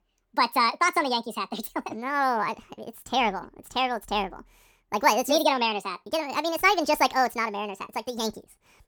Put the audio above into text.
But uh thoughts on the Yankees hat there, Dylan? No, I, it's terrible. It's terrible. It's terrible. Like what? It's you just, need to get him a Mariners hat. You get him. I mean, it's not even just like oh, it's not a Mariners hat. It's like the Yankees.